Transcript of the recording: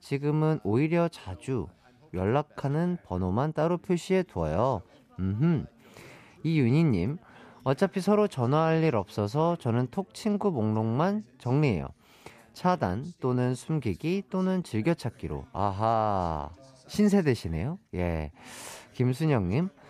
지금은 오히려 자주 연락하는 번호만 따로 표시해 두어요. 음. 이윤희 님, 어차피 서로 전화할 일 없어서 저는 톡 친구 목록만 정리해요. 차단 또는 숨기기 또는 즐겨찾기로. 아하. 신세대시네요. 예. 김순영 님.